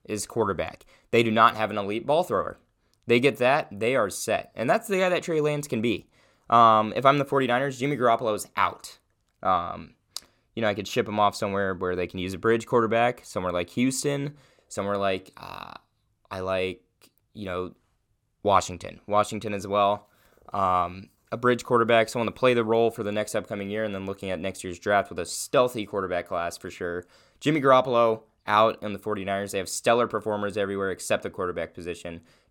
is quarterback. They do not have an elite ball thrower. They get that, they are set. And that's the guy that Trey Lance can be. Um, if I'm the 49ers, Jimmy Garoppolo is out. Um, you know, I could ship him off somewhere where they can use a bridge quarterback, somewhere like Houston, somewhere like uh, I like, you know, Washington. Washington as well. Um, a bridge quarterback. So I to play the role for the next upcoming year and then looking at next year's draft with a stealthy quarterback class for sure. Jimmy Garoppolo out in the 49ers. They have stellar performers everywhere except the quarterback position.